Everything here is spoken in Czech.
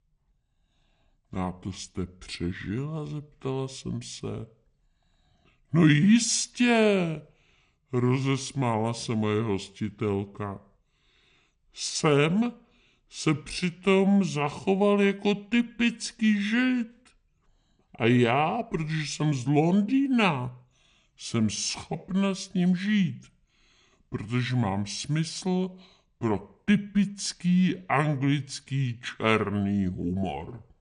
No a to jste přežila, zeptala jsem se. No jistě, rozesmála se moje hostitelka. Sem se přitom zachoval jako typický žid. A já, protože jsem z Londýna, jsem schopna s ním žít. Protože mám smysl pro typický anglický černý humor.